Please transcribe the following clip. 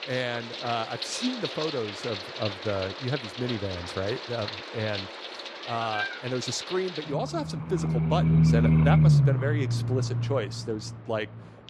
and uh, I've seen the photos of, of the, you have these minivans, right? Um, and, uh, and there's a screen, but you also have some physical buttons. And that must have been a very explicit choice. There's like